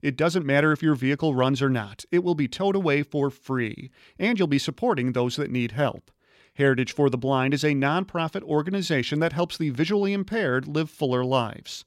It doesn't matter if your vehicle runs or not, it will be towed away for free, and you'll be supporting those that need help. Heritage for the Blind is a nonprofit organization that helps the visually impaired live fuller lives.